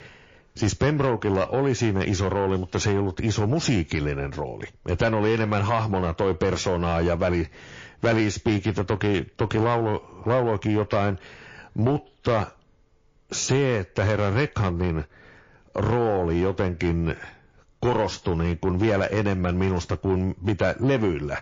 siis Pembrokeilla oli siinä iso rooli, mutta se ei ollut iso musiikillinen rooli. Ja tämän oli enemmän hahmona toi persoonaa ja väli, välispiikitä, toki, toki laulu, lauloikin jotain, mutta se, että herra Rekhanin rooli jotenkin korostui niin kuin vielä enemmän minusta kuin mitä levyillä.